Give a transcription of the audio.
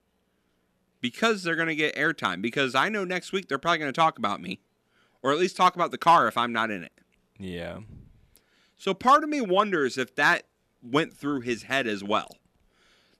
because they're going to get airtime. Because I know next week they're probably going to talk about me or at least talk about the car if I'm not in it. Yeah. So part of me wonders if that went through his head as well.